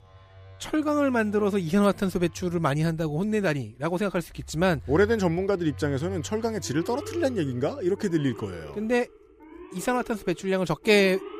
철강을 만들어서 이산화탄소 배출을 많이 한다고 혼내다니라고 생각할 수 있겠지만 오래된 전문가들 입장에서는 철강의 질을 떨어뜨리다는 얘기인가? 이렇게 들릴 거예요. 근데 이산화탄소 배출량을 적게